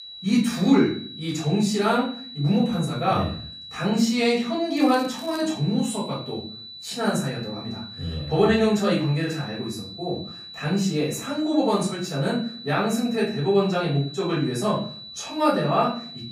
이 둘, 이정 씨랑 이 문무 판사가 예. 당시에 현기환 청와대 정무수석과 또 친한 사이였다고 합니다. 예. 법원행정처가 이 관계를 잘 알고 있었고 당시에 상고법원 설치라는 양승태 대법원장의 목적을 위해서. 청와대와 이